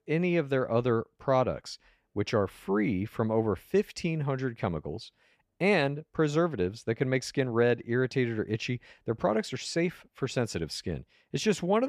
any of their other products which are free from over 1500 chemicals and preservatives that can make skin red, irritated or itchy. Their products are safe for sensitive skin. It's just one of